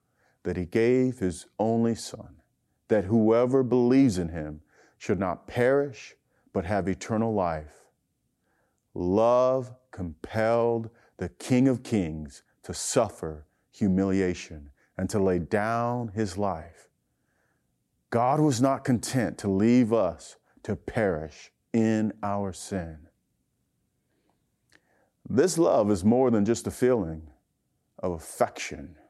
that he gave his only son, that whoever believes in him should not perish but have eternal life. Love compelled the King of Kings to suffer humiliation and to lay down his life. God was not content to leave us to perish in our sin. This love is more than just a feeling of affection.